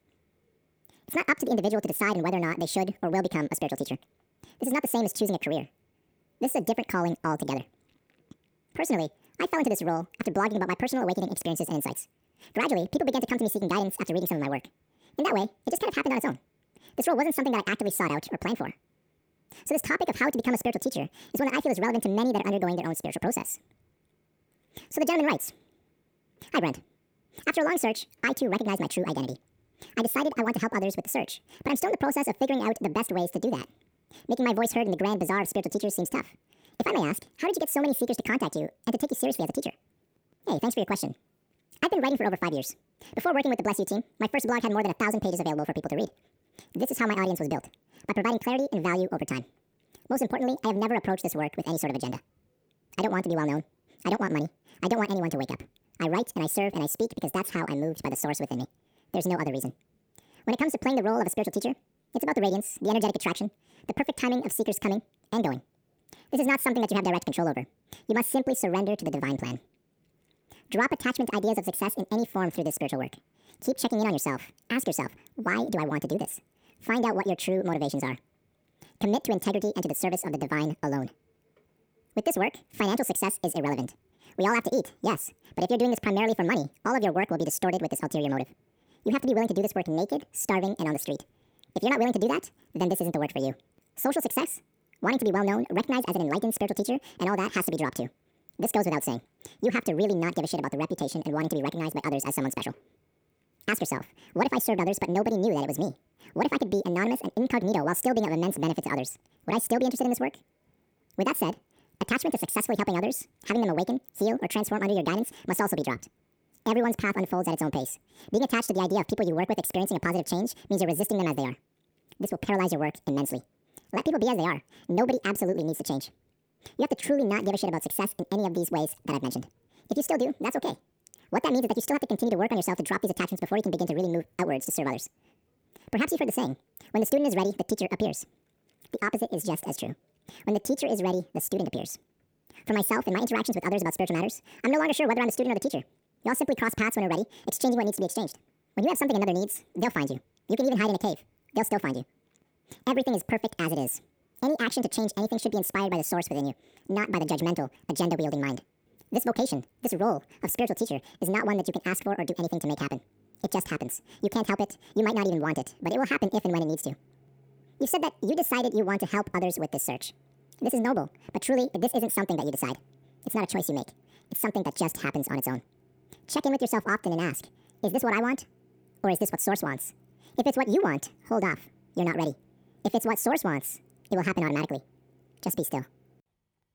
It's not up to the individual to decide on whether or not they should or will become a spiritual teacher. This is not the same as choosing a career. This is a different calling altogether. Personally, I fell into this role after blogging about my personal awakening experiences and insights. Gradually, people began to come to me seeking guidance after reading some of my work. In that way, it just kind of happened on its own. This role wasn't something that I actively sought out or planned for. So, this topic of how to become a spiritual teacher is one that I feel is relevant to many that are undergoing their own spiritual process. So, the gentleman writes Hi, Brent. After a long search, I too recognized my true identity. I decided I want to help others with the search, but I'm still in the process of figuring out the best ways to do that. Making my voice heard in the grand bazaar of spiritual teachers seems tough. If I may ask, how did you get so many seekers to contact you and to take you seriously as a teacher? Hey, thanks for your question. I've been writing for over five years. Before working with the Bless You team, my first blog had more than a thousand pages available for people to read. This is how my audience was built by providing clarity and value over time. Most importantly, I have never approached this work with any sort of agenda. I don't want to be well known. I don't want money. I don't want anyone to wake up. I write and I serve and I speak because that's how I'm moved by the source within me. There's no other reason. When it comes to playing the role of a spiritual teacher, it's about the radiance, the energetic attraction, the perfect timing of seekers coming and going. This is not something that you have direct control over. You must simply surrender to the divine plan. Drop attachment to ideas of success in any form through this spiritual work. Keep checking in on yourself. Ask yourself, why do I want to do this? Find out what your true motivations are. Commit to integrity and to the service of the divine alone. With this work, financial success is irrelevant. We all have to eat, yes, but if you're doing this primarily for money, all of your work will be distorted with this ulterior motive. You have to be willing to do this work naked, starving, and on the street. If you're not willing to do that, then this isn't the work for you. Social success, wanting to be well known, recognized as an enlightened spiritual teacher, and all that has to be dropped too. This goes without saying. You have to really not give a shit about the reputation and wanting to be recognized by others as someone special. Ask yourself, what if I served others but nobody knew that it was me? What if I could be anonymous and incognito while still being of immense benefit to others? Would I still be interested in this work? With that said, attachment to successfully helping others, having them awaken, heal, or transform under your guidance must also be dropped. Everyone's path unfolds at its own pace. Being attached to the idea of people you work with experiencing a positive change means you're resisting them as they are. This will paralyze your work immensely. Let people be as they are. Nobody absolutely needs to change. You have to truly not give a shit about success in any of these ways that I've mentioned. If you still do, that's okay. What that means is that you still have to continue to work on yourself to drop these attachments before you can begin to really move outwards to serve others. Perhaps you've heard the saying when the student is ready, the teacher appears. The opposite is just as true. When the teacher is ready, the student appears. For myself and my interactions with others about spiritual matters, I'm no longer sure whether I'm the student or the teacher. We all simply cross paths when we're ready, exchanging what needs to be exchanged. When you have something another needs, they'll find you. You can even hide in a cave, they'll still find you. Everything is perfect as it is. Any action to change anything should be inspired by the source within you, not by the judgmental, agenda wielding mind. This vocation, this role of spiritual teacher is not one that you can ask for or do anything to make happen. It just happens. You can't help it. You might not even want it, but it will happen if and when it needs to. You've said that you decided you want to help others with this search. This is noble. But truly, this isn't something that you decide. It's not a choice you make. It's something that just happens on its own. Check in with yourself often and ask Is this what I want? Or is this what Source wants? If it's what you want, hold off. You're not ready. If it's what Source wants, it will happen automatically. Just be still